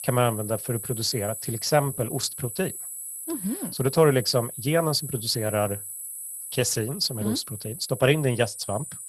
kan man använda för att producera till exempel ostprotein. Mm-hmm. Så då tar du liksom genen som producerar kesin som är mm. ostprotein, stoppar in din jästsvamp,